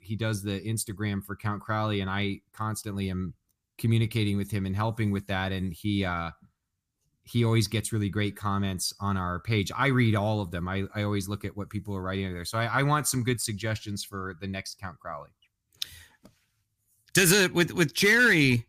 He does the Instagram for Count Crowley and I constantly am communicating with him and helping with that and he uh he always gets really great comments on our page i read all of them i, I always look at what people are writing over there so I, I want some good suggestions for the next count crowley does it with with jerry